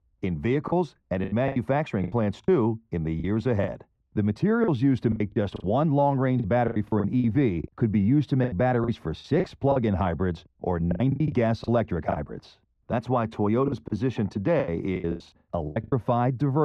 In vehicles and in manufacturing plants, too, in the years ahead. The materials used to make just one long range battery for an EV could be used to make batteries for six plug in hybrids or 90 gas electric hybrids. That's why Toyota's position today is electrified,